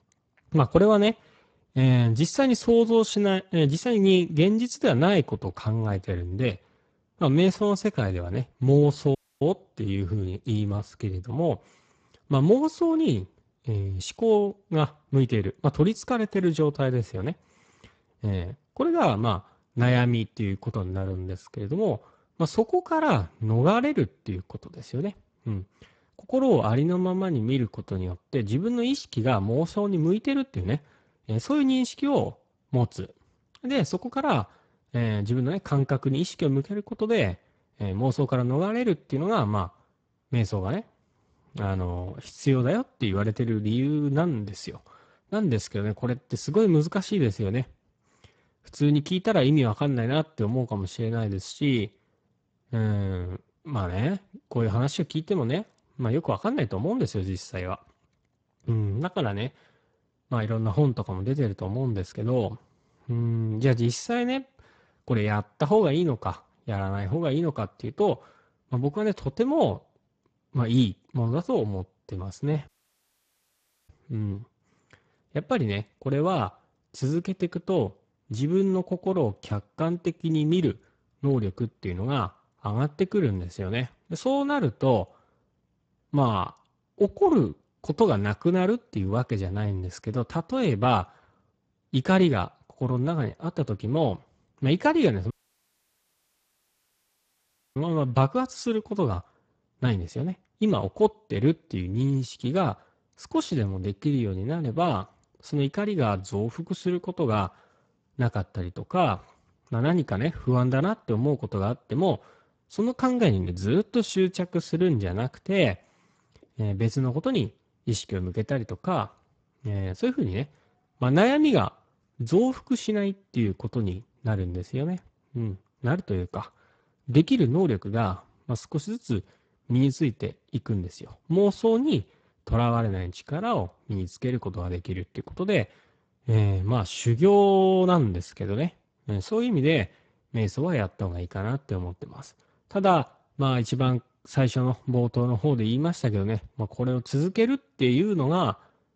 これはね、えー、実際に想像しない、えー、実際に現実ではないことを考えてるんで、まあ、瞑想の世界ではね妄想っていうふうに言いますけれども、まあ、妄想に、えー、思考が向いている、まあ、取りつかれてる状態ですよね。えー、これがまあ悩みっていうことになるんですけれども、まあ、そこから逃れるっていうことですよね。うん心をありのままに見ることによって自分の意識が妄想に向いてるっていうねそういう認識を持つでそこから、えー、自分のね感覚に意識を向けることで、えー、妄想から逃れるっていうのがまあ瞑想がね、あのー、必要だよって言われてる理由なんですよなんですけどねこれってすごい難しいですよね普通に聞いたら意味わかんないなって思うかもしれないですしうんまあねこういう話を聞いてもねまあ、よくわかんないと思うんですよ実際は。うんだからねまあいろんな本とかも出てると思うんですけどうーんじゃあ実際ねこれやった方がいいのかやらない方がいいのかっていうとまあ僕はねとてもまあいいものだと思ってますね。うん。やっぱりねこれは続けていくと自分の心を客観的に見る能力っていうのが上がってくるんですよね。そうなると、まあ怒こることがなくなるっていうわけじゃないんですけど例えば怒りが心の中にあった時も、まあ、怒りがねそのまま爆発することがないんですよね今怒ってるっていう認識が少しでもできるようになればその怒りが増幅することがなかったりとか、まあ、何かね不安だなって思うことがあってもその考えにねずっと執着するんじゃなくて、えー、別のことに意識を向けたりとかそういうふうにね悩みが増幅しないっていうことになるんですよねうんなるというかできる能力が少しずつ身についていくんですよ妄想にとらわれない力を身につけることができるっていうことでまあ修行なんですけどねそういう意味で瞑想はやった方がいいかなって思ってますただまあ一番最初の冒頭の方で言いましたけどねこれを続けるっていうのが